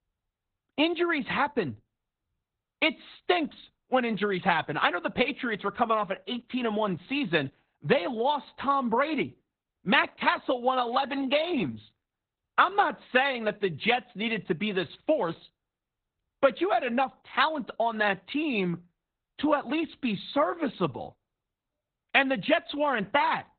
Injuries happen, it stinks. When Injuries happen. I know the Patriots were coming off an 18 one season. They lost Tom Brady. Matt Castle won 11 games. I'm not saying that the Jets needed to be this force, but you had enough talent on that team to at least be serviceable. And the Jets weren't that.